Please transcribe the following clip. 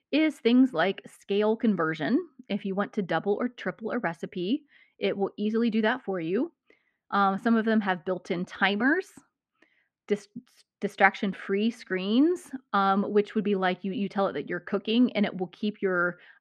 is things like scale conversion. If you want to double or triple a recipe, it will easily do that for you. Um, some of them have built-in timers, dis- distraction-free screens, um, which would be like you—you you tell it that you're cooking, and it will keep your